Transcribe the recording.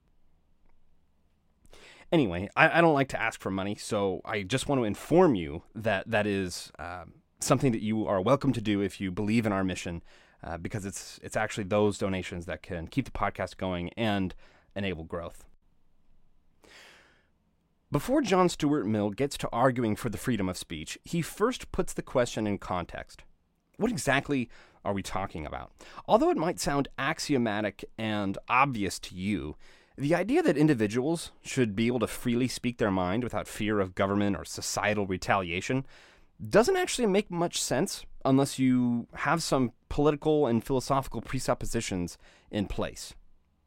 Anyway, I, I don't like to ask for money, so I just want to inform you that that is um, something that you are welcome to do if you believe in our mission, uh, because it's, it's actually those donations that can keep the podcast going and enable growth. Before John Stuart Mill gets to arguing for the freedom of speech, he first puts the question in context What exactly are we talking about? Although it might sound axiomatic and obvious to you, the idea that individuals should be able to freely speak their mind without fear of government or societal retaliation doesn't actually make much sense unless you have some political and philosophical presuppositions in place.